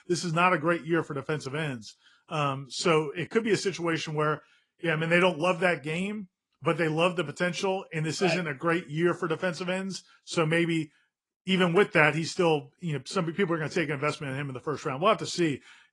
this is not a great year for defensive ends um, so it could be a situation where, yeah, I mean, they don't love that game, but they love the potential and this right. isn't a great year for defensive ends. So maybe even with that, he's still, you know, some people are going to take an investment in him in the first round. We'll have to see.